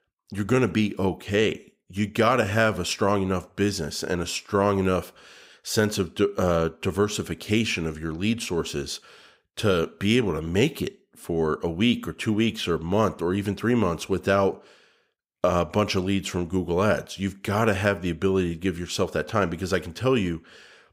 you're going to be okay you gotta have a strong enough business and a strong enough sense of uh, diversification of your lead sources to be able to make it for a week or two weeks or a month or even three months without a bunch of leads from Google Ads. You've gotta have the ability to give yourself that time because I can tell you,